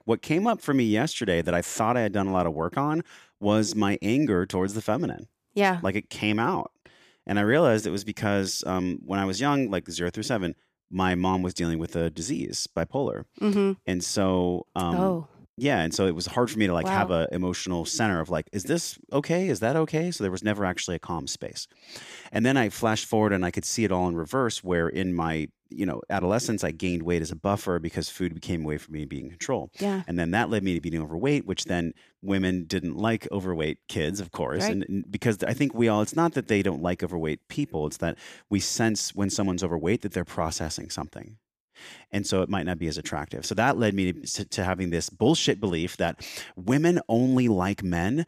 what came up for me yesterday that i thought i had done a lot of work on was my anger towards the feminine yeah like it came out and i realized it was because um, when i was young like zero through seven my mom was dealing with a disease bipolar mm-hmm. and so um, oh. Yeah and so it was hard for me to like wow. have an emotional center of like, "Is this okay? Is that okay? So there was never actually a calm space. And then I flashed forward and I could see it all in reverse, where in my you know adolescence, I gained weight as a buffer because food became a way for me being control. Yeah. and then that led me to being overweight, which then women didn't like overweight kids, of course. Right. And, and because I think we all it's not that they don't like overweight people. It's that we sense when someone's overweight that they're processing something. And so it might not be as attractive. So that led me to, to having this bullshit belief that women only like men